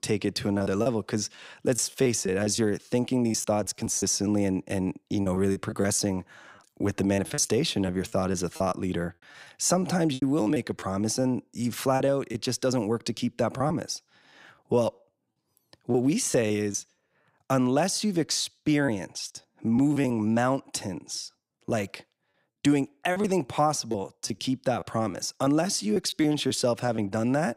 take it to another level cuz let's face it as you're thinking these thoughts consistently and and you know really progressing with the manifestation of your thought as a thought leader, sometimes you will make a promise and you flat out, it just doesn't work to keep that promise. Well, what we say is, unless you've experienced moving mountains, like doing everything possible to keep that promise, unless you experience yourself having done